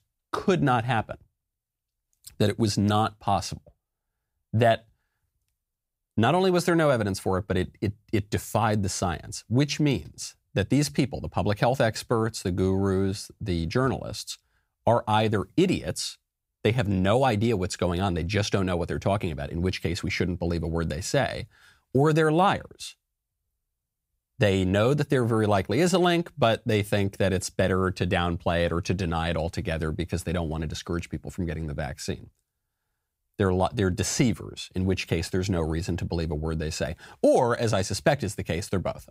could not happen, that it was not possible, that not only was there no evidence for it, but it, it, it defied the science, which means that these people, the public health experts, the gurus, the journalists, are either idiots. they have no idea what's going on. they just don't know what they're talking about. in which case, we shouldn't believe a word they say. Or they're liars. They know that there very likely is a link, but they think that it's better to downplay it or to deny it altogether because they don't want to discourage people from getting the vaccine. They're, li- they're deceivers, in which case there's no reason to believe a word they say. Or, as I suspect is the case, they're both.